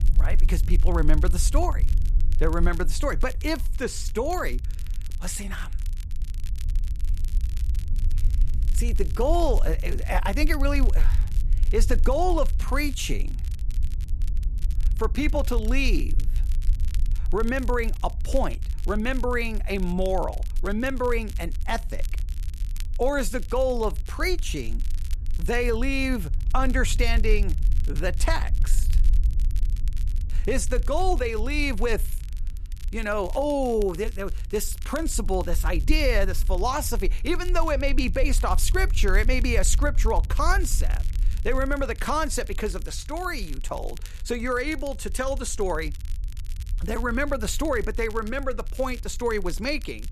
right? Because people remember the story, they remember the story. But if the story was, seen, um, see the goal I think it really is the goal of preaching for people to leave. Remembering a point, remembering a moral, remembering an ethic? Or is the goal of preaching, they leave understanding the text? Is the goal they leave with, you know, oh, th- th- this principle, this idea, this philosophy, even though it may be based off scripture, it may be a scriptural concept. They remember the concept because of the story you told. So you're able to tell the story. They remember the story, but they remember the point the story was making.